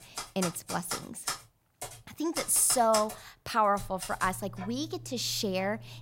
in its blessings. I think that's so powerful for us. Like, we get to share